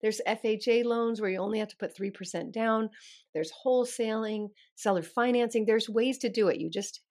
FHA loans where you only have to put 3% down. There's wholesaling, seller financing. There's ways to do it. You just